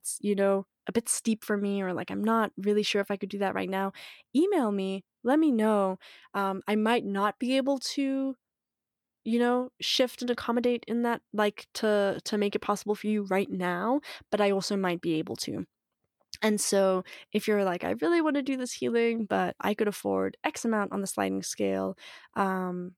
you know a bit steep for me or like I'm not really sure if I could do that right now, email me. let me know. Um, I might not be able to you know shift and accommodate in that like to to make it possible for you right now, but I also might be able to and so if you're like i really want to do this healing but i could afford x amount on the sliding scale um,